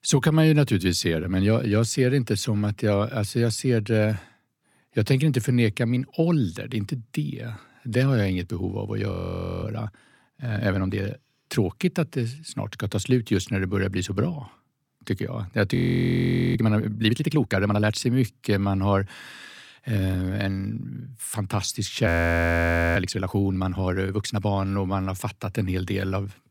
så kan man ju naturligtvis se det, men jag, jag ser det inte som att jag... Alltså jag ser det... Jag tänker inte förneka min ålder, det är inte det. Det har jag inget behov av att göra. Eh, även om det är tråkigt att det snart ska ta slut just när det börjar bli så bra. Tycker jag. jag tycker man har blivit lite klokare, man har lärt sig mycket, man har eh, en fantastisk kärleksrelation, man har eh, vuxna barn och man har fattat en hel del av